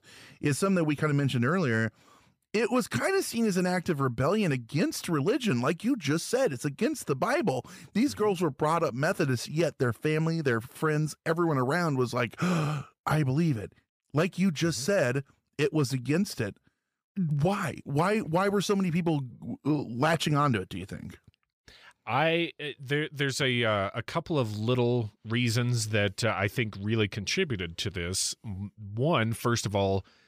is something that we kind of mentioned earlier it was kind of seen as an act of rebellion against religion like you just said it's against the bible these mm-hmm. girls were brought up methodists yet their family their friends everyone around was like oh, i believe it like you just mm-hmm. said, it was against it. Why? Why? Why were so many people latching onto it? Do you think? I there. There's a uh, a couple of little reasons that uh, I think really contributed to this. One, first of all,